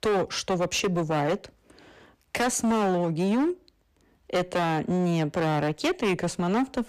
то, что вообще бывает, космологию. Это не про ракеты и космонавтов,